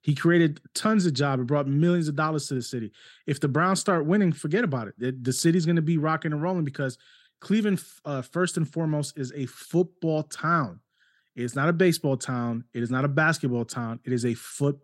He created tons of jobs. It brought millions of dollars to the city. If the Browns start winning, forget about it. The, the city's going to be rocking and rolling because Cleveland, uh, first and foremost, is a football town. It's not a baseball town. It is not a basketball town. It is a